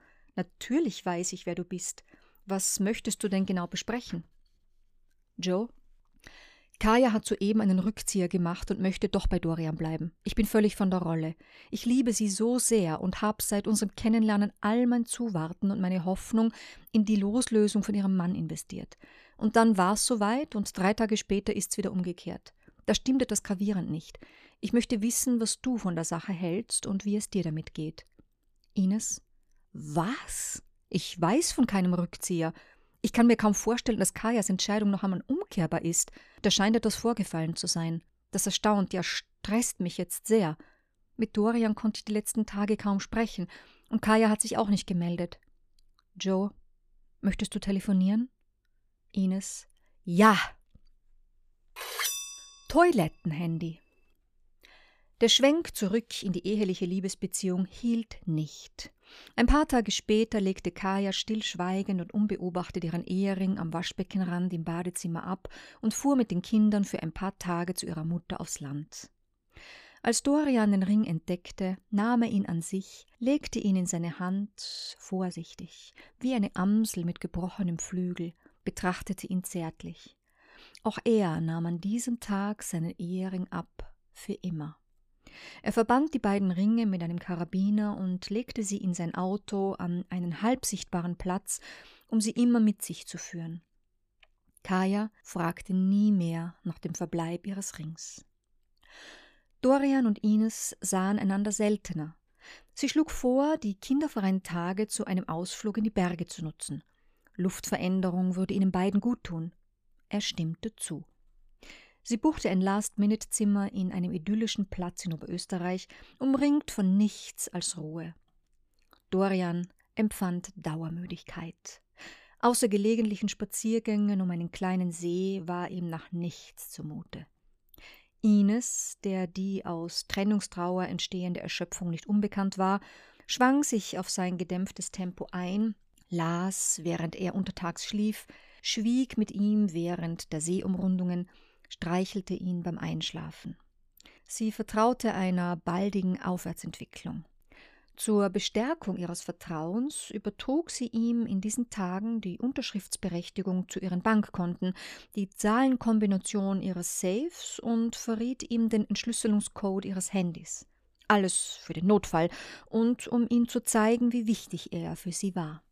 Natürlich weiß ich, wer du bist. Was möchtest du denn genau besprechen? Joe. Kaja hat soeben einen Rückzieher gemacht und möchte doch bei Dorian bleiben. Ich bin völlig von der Rolle. Ich liebe sie so sehr und habe seit unserem Kennenlernen all mein Zuwarten und meine Hoffnung in die Loslösung von ihrem Mann investiert. Und dann war's soweit, und drei Tage später ists wieder umgekehrt. Da stimmte das stimmt etwas gravierend nicht. Ich möchte wissen, was du von der Sache hältst und wie es dir damit geht. Ines? Was? Ich weiß von keinem Rückzieher. Ich kann mir kaum vorstellen, dass Kajas Entscheidung noch einmal umkehrbar ist. Da scheint etwas vorgefallen zu sein. Das erstaunt, ja, stresst mich jetzt sehr. Mit Dorian konnte ich die letzten Tage kaum sprechen. Und Kaja hat sich auch nicht gemeldet. Joe, möchtest du telefonieren? Ines, ja! Toilettenhandy. Der Schwenk zurück in die eheliche Liebesbeziehung hielt nicht. Ein paar Tage später legte Kaja stillschweigend und unbeobachtet ihren Ehering am Waschbeckenrand im Badezimmer ab und fuhr mit den Kindern für ein paar Tage zu ihrer Mutter aufs Land. Als Dorian den Ring entdeckte, nahm er ihn an sich, legte ihn in seine Hand vorsichtig, wie eine Amsel mit gebrochenem Flügel, betrachtete ihn zärtlich. Auch er nahm an diesem Tag seinen Ehering ab für immer er verband die beiden ringe mit einem karabiner und legte sie in sein auto an einen halbsichtbaren platz um sie immer mit sich zu führen kaja fragte nie mehr nach dem verbleib ihres rings dorian und ines sahen einander seltener sie schlug vor die kinderverein tage zu einem ausflug in die berge zu nutzen luftveränderung würde ihnen beiden gut tun er stimmte zu Sie buchte ein Last Minute Zimmer in einem idyllischen Platz in Oberösterreich, umringt von nichts als Ruhe. Dorian empfand Dauermüdigkeit. Außer gelegentlichen Spaziergängen um einen kleinen See war ihm nach nichts zumute. Ines, der die aus Trennungstrauer entstehende Erschöpfung nicht unbekannt war, schwang sich auf sein gedämpftes Tempo ein, las, während er untertags schlief, schwieg mit ihm während der Seeumrundungen, streichelte ihn beim Einschlafen. Sie vertraute einer baldigen Aufwärtsentwicklung. Zur Bestärkung ihres Vertrauens übertrug sie ihm in diesen Tagen die Unterschriftsberechtigung zu ihren Bankkonten, die Zahlenkombination ihres Safes und verriet ihm den Entschlüsselungscode ihres Handys. Alles für den Notfall und um ihm zu zeigen, wie wichtig er für sie war.